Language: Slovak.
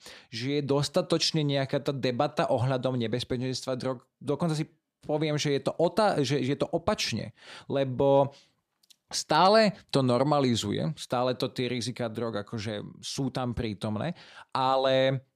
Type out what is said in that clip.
Že je dostatočne nejaká tá debata ohľadom nebezpečenstva drog. Dokonca si poviem, že je to, otá- že je to opačne, lebo... Stále to normalizuje, stále to tie rizika drog akože sú tam prítomné, ale